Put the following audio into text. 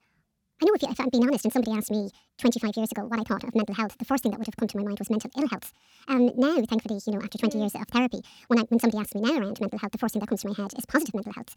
I know if, you, if I'm being honest, and somebody asked me 25 years ago what I thought of mental health, the first thing that would have come to my mind was mental ill health. Um, now, thankfully, you know after 20 mm. years of therapy, when I when somebody asks me now around mental health, the first thing that comes to my head is positive mental health,